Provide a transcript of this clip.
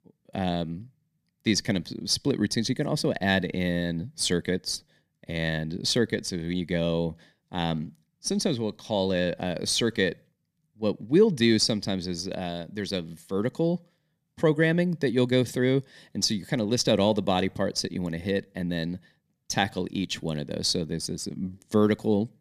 um, these kind of split routines, you can also add in circuits and circuits. If you go, um, sometimes we'll call it a circuit. What we'll do sometimes is uh, there's a vertical programming that you'll go through, and so you kind of list out all the body parts that you want to hit, and then tackle each one of those. So this is a vertical